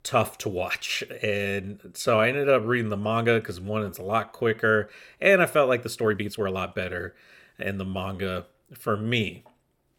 tough to watch. And so I ended up reading the manga because one, it's a lot quicker. And I felt like the story beats were a lot better in the manga for me.